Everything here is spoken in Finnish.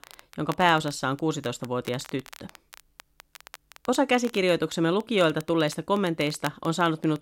jonka pääosassa on 16-vuotias tyttö. Osa käsikirjoituksemme lukijoilta tulleista kommenteista on saanut minut